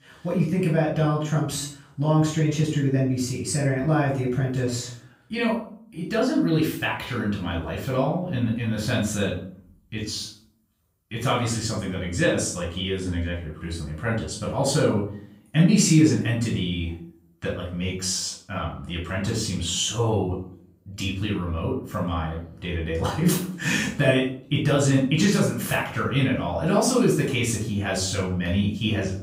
what you think about Donald Trump's long, strange history with NBC Saturday Night Live, The Apprentice. You know, it doesn't really factor into my life at all, in, in the sense that it's it's obviously something that exists, like he is an executive producer on The Apprentice, but also NBC is an entity that like makes um, The Apprentice seems so deeply remote from my day to day life that it. It doesn't. It just doesn't factor in at all. It also is the case that he has so many. He has